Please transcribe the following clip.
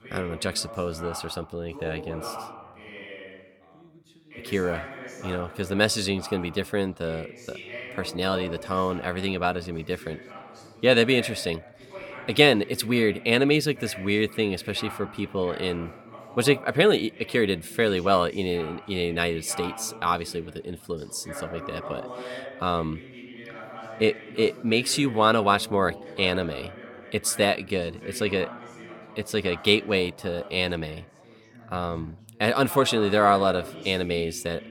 I don't know juxtapose this or something like that against Akira. You know, because the messaging is gonna be different, the the personality, the tone, everything about it is gonna be different. Yeah, that'd be interesting. Again, it's weird. Anime is like this weird thing, especially for people in which apparently Akira did fairly well in, in, in the United States, obviously with the influence and stuff like that. But um, it it makes you want to watch more anime. It's that good. It's like a it's like a gateway to anime, um, and unfortunately, there are a lot of animes that